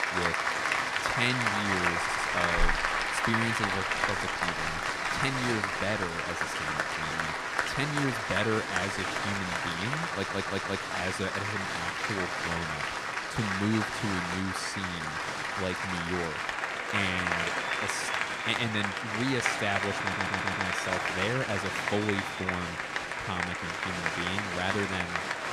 with 10 years of experience as a, as a comedian 10 years better as a stand-up comedian 10 years better as a human being like as a as an actual grown-up to move to a new scene like new york and and then reestablish myself there as a fully formed comic and human being rather than